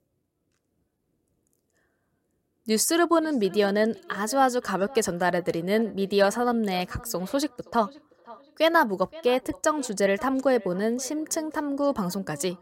뉴스를 보는 미디어는 아주 아주 가볍게 전달해드리는 미디어 산업 내 각성 소식부터 꽤나 무겁게 특정 주제를 탐구해보는 심층 탐구 방송까지.